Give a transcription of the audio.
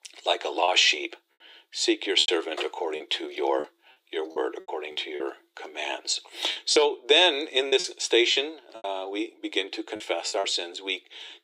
like a lost sheep seek your servant according to your your word according to your commands so then in this station uh, we begin to confess our sins we